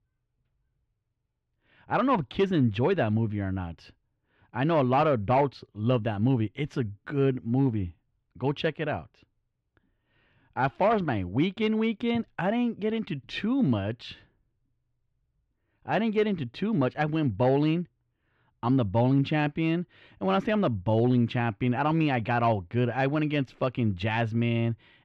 i don't know if kids enjoy that movie or not i know a lot of adults love that movie it's a good movie go check it out as far as my weekend weekend i didn't get into too much i didn't get into too much i went bowling i'm the bowling champion and when i say i'm the bowling champion i don't mean i got all good i went against fucking jasmine